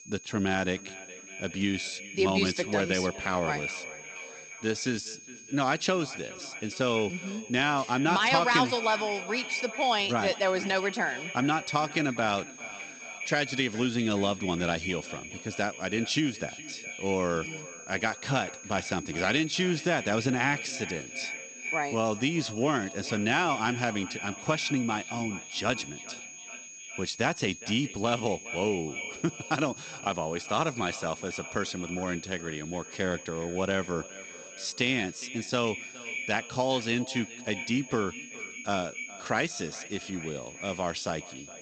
the traumatic abuse the moments abuse where they were powerless right. this is no, I chose this, and so mm-hmm. now I'm not. My talking, arousal level reached the point right. that there was no return. I'm not talking about tragedy of losing a loved one that I heal from because that I didn't choose that, or mm. I got cut by something because okay. I didn't choose that. That was an accident. Right. Well, these weren't, and so now I'm having to. I'm questioning my own judgment, which that's a deep level. Whoa. I don't. I've always thought of myself as a person with more integrity or more character or whatever stance and so that calls into a deeper uh, crisis if you will of our psyche